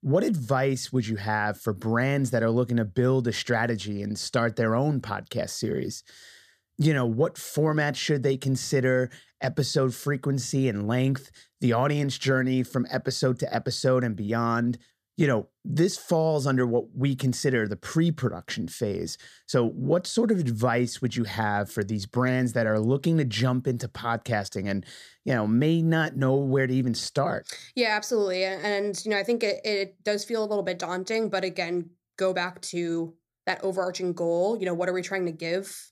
what advice would you have for brands that are looking to build a strategy and start their own podcast series? You know, what format should they consider? Episode frequency and length, the audience journey from episode to episode and beyond. You know, this falls under what we consider the pre production phase. So, what sort of advice would you have for these brands that are looking to jump into podcasting and, you know, may not know where to even start? Yeah, absolutely. And, you know, I think it, it does feel a little bit daunting. But again, go back to that overarching goal. You know, what are we trying to give?